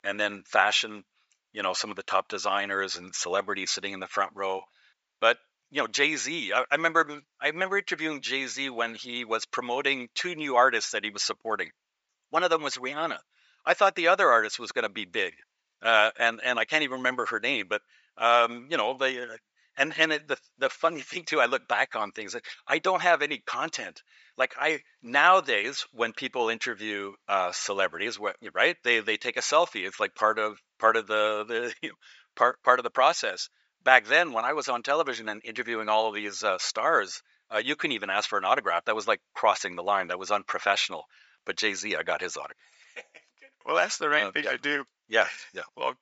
and then fashion you know some of the top designers and celebrities sitting in the front row but you know jay-z i, I remember i remember interviewing jay-z when he was promoting two new artists that he was supporting one of them was rihanna i thought the other artist was going to be big uh, And and I can't even remember her name, but um, you know they, uh, and and it, the the funny thing too, I look back on things. Like I don't have any content. Like I nowadays, when people interview uh, celebrities, what, right? They they take a selfie. It's like part of part of the the you know, part part of the process. Back then, when I was on television and interviewing all of these uh, stars, uh, you couldn't even ask for an autograph. That was like crossing the line. That was unprofessional. But Jay Z, I got his autograph. well, that's the right uh, thing I do. Yeah, yeah. Well,